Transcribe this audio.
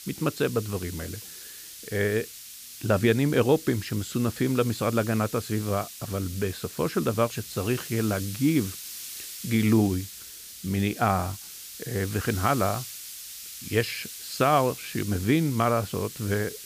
מתמצא בדברים האלה. לוויינים אירופיים שמסונפים למשרד להגנת הסביבה, אבל בסופו של דבר שצריך יהיה להגיב גילוי, מניעה וכן הלאה, יש שר שמבין מה לעשות